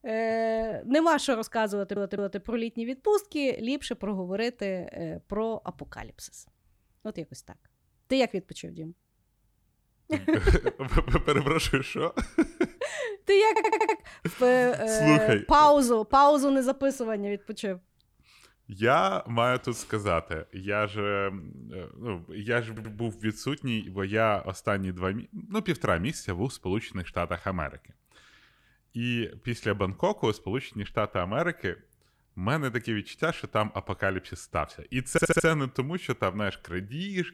нема що розказувати про літні відпустки, ліпше проговорити про апокаліпсис. От якось так. Ти як відпочив, Дім? Перепрошую, що? Ти як в паузу, паузу не записування відпочив? Я маю тут сказати, я, же, ну, я ж був відсутній, бо я останні два мі... ну, півтора місяця був в США. І після Бангкоку, Сполучені Штати Америки, мене таке відчуття, що там апокаліпсис стався. І це не тому, що там, знаєш,